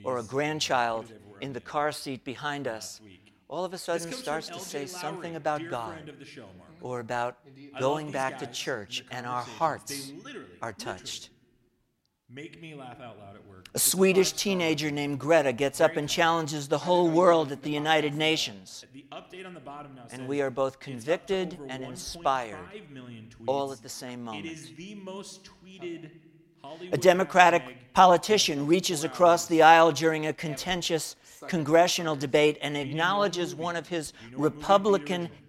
or a grandchild in the car seat behind us all of a sudden starts to say something about God or about going back to church, and our hearts are touched. A Swedish teenager named Greta gets up and challenges the whole world at the United Nations. And we are both convicted and inspired all at the same moment. A Democratic politician reaches across the aisle during a contentious congressional debate and acknowledges one of his Republican